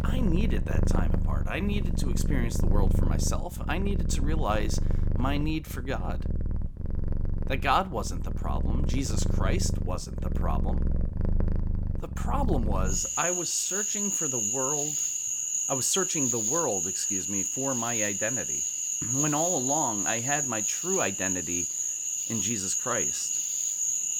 I needed that time apart. I needed to experience the world for myself. I needed to realize my need for God. That God wasn't the problem. Jesus Christ wasn't the problem. The problem was I was searching for the world. I was searching the world, excuse me, for my identity, when all along I had my true identity in Jesus Christ.